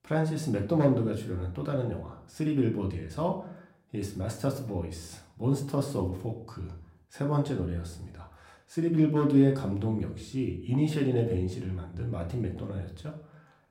프란시스 맥도먼드가 출연한 또 다른 영화, 3 빌보드에서 His Master's Voice, Monsters of Folk 세 번째 노래였습니다. 3 빌보드의 감독 역시 이니셜인의 벤시를 만든 마틴 맥도나였죠.